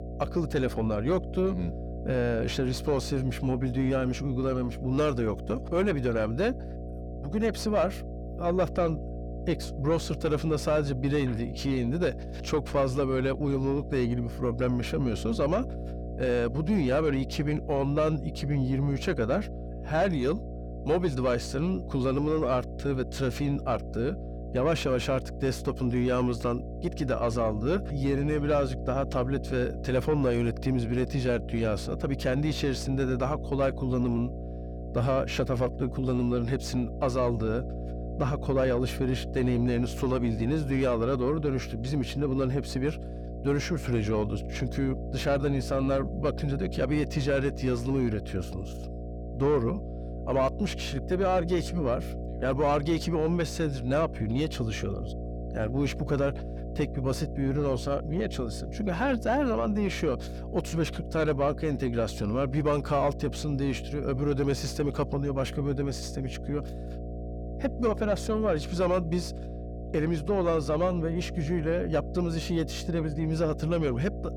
Akıllı telefonlar yoktu. E, i̇şte responsifmiş, mobil dünyaymış, uygulamamış bunlar da yoktu. Öyle bir dönemde Bugün hepsi var. Allah'tan ex-browser tarafında sadece 1'e indi, 2'ye indi de çok fazla böyle uyumlulukla ilgili bir problem yaşamıyorsunuz ama e, bu dünya böyle 2010'dan 2023'e kadar her yıl mobil device'ların kullanımının arttığı ve trafiğin arttığı yavaş yavaş artık desktop'un dünyamızdan gitgide azaldığı yerini birazcık daha tablet ve telefonla yönettiğimiz bir ticaret dünyasına tabii kendi içerisinde de daha kolay kullanımın daha şatafatlı kullanımların hepsinin azaldığı, daha kolay alışveriş deneyimlerini sunabildiğiniz dünyalara doğru dönüştü. Bizim için de bunların hepsi bir dönüşüm süreci oldu. Çünkü dışarıdan insanlar bakınca diyor ki ya bir ticaret yazılımı üretiyorsunuz. Doğru. Ama 60 kişilikte de bir RG ekibi var. Yani bu RG ekibi 15 senedir ne yapıyor? Niye çalışıyorlar? Yani bu iş bu kadar tek bir basit bir ürün olsa niye çalışsın? Çünkü her her zaman değişiyor. 35-40 tane banka entegrasyonu var. Bir banka altyapısını değiştiriyor, öbür ödeme sistemi kapanıyor, başka bir ödeme sistemi çıkıyor. Hep bir operasyon var hiçbir zaman biz elimizde olan zaman ve iş gücüyle yaptığımız işi yetiştirebildiğimizi hatırlamıyorum. Hep